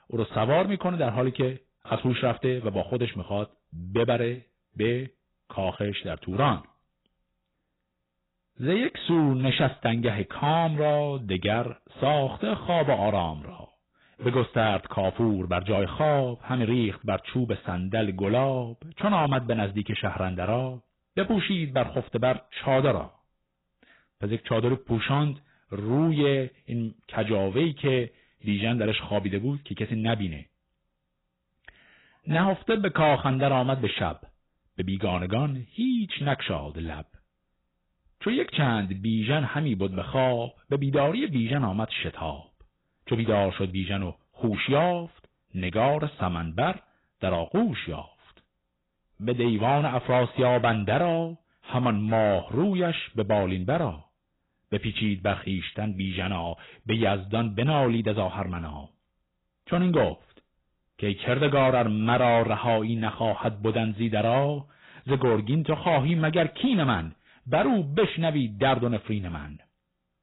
او رو سوار میکنه در حالی که از هوش رفته و با خودش میخواد ببره به کاخش در توران ز یک سو نشستنگه کام را دگر ساخته خواب آرام را به گسترد کافور بر جای خواب همی ریخت بر چوب صندل گلاب چون آمد به نزدیک شهرندرا بپوشید بر خفته بر چادر را. پس یک چادری پوشاند روی این کجاوهی که بیژن درش خوابیده بود که کسی نبینه نهفته به کاخندر آمد به شب به بیگانگان هیچ نکشاد لب چو یک چند بیژن همی بود به خواب به بیداری بیژن آمد شتاب چو بیدار شد بیژن و خوش یافت نگار سمنبر در آغوش یافت به دیوان یابن را همان ماه رویش به بالین برا به پیچید بیژن بیژنا به یزدان بنالید از چون این گفت که کردگار ار مرا رهایی نخواهد بدن زیدرا ز گرگین تو خواهی مگر کین من بر او بشنوی درد و نفرین من